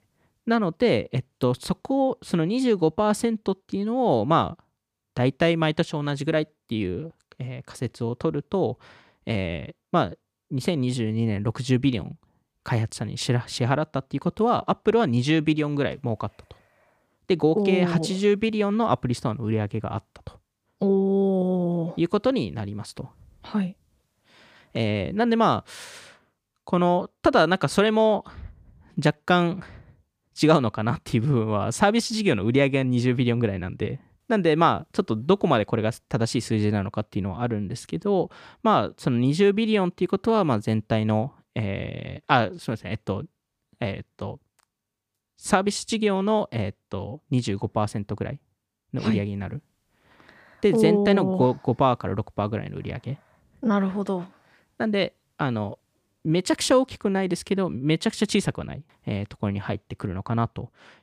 、なので、えっと、そこをその25%っていうのを、まあ、大体毎年同じぐらいっていう、えー、仮説を取ると、えーまあ、2022年60ビリオン開発者に支払ったっていうことはアップルは20ビリオンぐらい儲かったとで合計80ビリオンのアプリストアの売り上げがあったと。いうことになりますと、はいえー、なんでまあこのただなんかそれも若干違うのかなっていう部分はサービス事業の売り上げは20ビリオンぐらいなんでなんでまあちょっとどこまでこれが正しい数字なのかっていうのはあるんですけどまあその20ビリオンっていうことはまあ全体の、えー、あすみませんえっとえっとサービス事業の、えっと、25%ぐらいの売り上げになる。はいで全体のパーなるほどなんであのめちゃくちゃ大きくないですけどめちゃくちゃ小さくはない、えー、ところに入ってくるのかなと